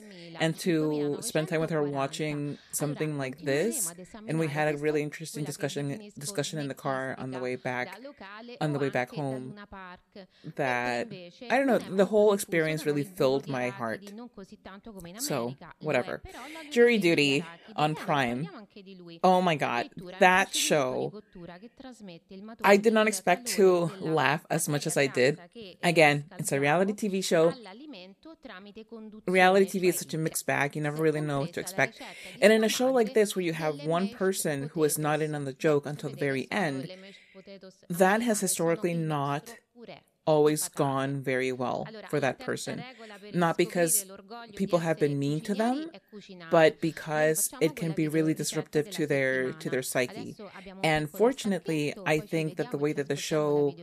and to spend time with her watching something like this and we had a really interesting discussion discussion in the car on the way back on the way back home that i don't know the whole experience really filled my heart so whatever jury duty on prime oh my god that show i did not expect to laugh as much as i did again it's a reality tv show reality tv is such a mixed bag you never really know what to expect and in a show like this where you have one person who is not in on the joke until the very end that has historically not always gone very well for that person not because people have been mean to them but because it can be really disruptive to their to their psyche and fortunately i think that the way that the show